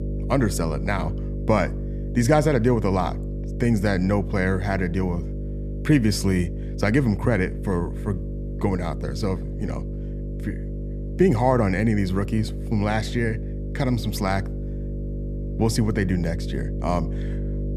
undersell it now, but these guys had to deal with a lot things that no player had to deal with previously. So I give them credit for for going out there. So if, you know. Being hard on any of these rookies from last year, cut them some slack. We'll see what they do next year. Um,